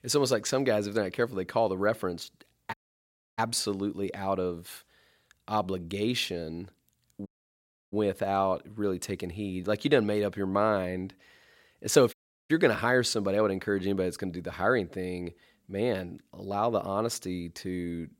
it's almost like some guys if they're not careful they call the reference absolutely out of obligation without really taking heed like you done made up your mind so if you're going to hire somebody, I would encourage anybody that's going to do the hiring thing, man, allow the honesty to